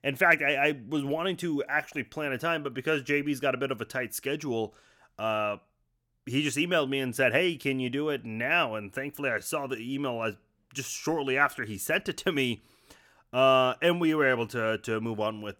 In fact, I, I was wanting to actually plan a time, but because JB's got a bit of a tight schedule, uh, he just emailed me and said, "Hey, can you do it now?" And thankfully, I saw the email as. Just shortly after he sent it to me, uh, and we were able to to move on with